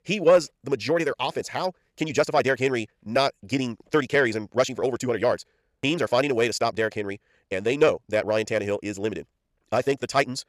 he was the majority of their offense. How can you justify Derrick Henry not getting 30 carries and rushing for over 200 yards? Teams are finding a way to stop Derrick Henry, and they know that Ryan Tannehill is limited. I think the Titans